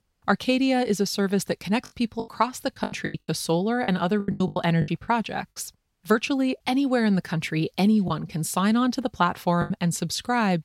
Arcadia is a service that connects people across the country to solar and other renewable energy projects. Virtually anywhere in the country, anyone can sign on to the platform and subscribe